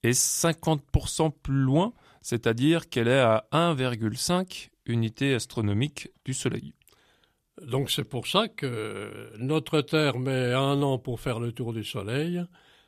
est 50% plus loin, c'est-à-dire qu'elle est à 1,5 unités astronomiques du Soleil. Donc c'est pour ça que notre Terre met un an pour faire le tour du Soleil,